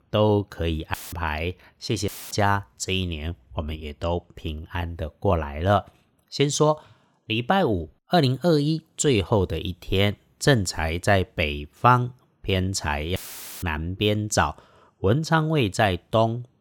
都可以排。谢谢家，这一年我们也都平安的过来了。先说礼拜五，二零二一最后的一天。正财在北方，偏财要南边找。文昌位在东